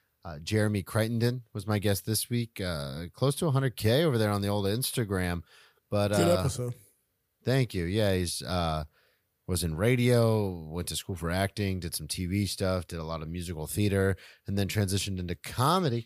uh, Jeremy Crichton was my guest this week. Uh, close to 100K over there on the old Instagram, but Good uh, episode. thank you. Yeah, he's uh, was in radio, went to school for acting, did some TV stuff, did a lot of musical theater, and then transitioned into comedy.